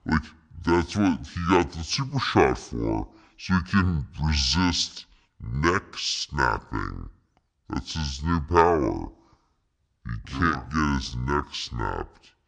Like that's what he got the super shot for, so he can resist neck snapping. That's his new power. He can't yeah. get his neck snapped."